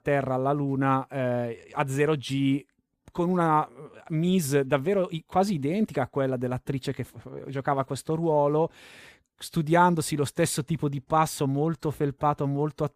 terra alla luna eh, a zero g, con una mise davvero quasi identica a quella dell'attrice che f- giocava questo ruolo, studiandosi lo stesso tipo di passo, molto felpato, molto